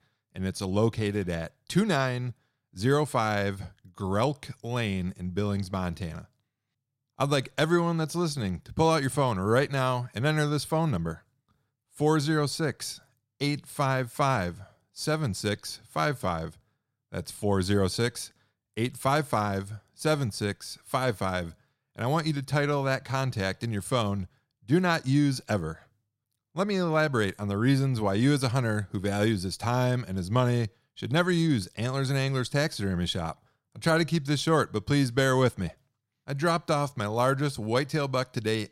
And it's located at 2905 Grelk Lane in Billings, Montana. I'd like everyone that's listening to pull out your phone right now and enter this phone number 406 855 7655 that's 406-855-7655 and i want you to title that contact in your phone do not use ever let me elaborate on the reasons why you as a hunter who values his time and his money should never use antlers and anglers taxidermy shop i'll try to keep this short but please bear with me i dropped off my largest whitetail buck to date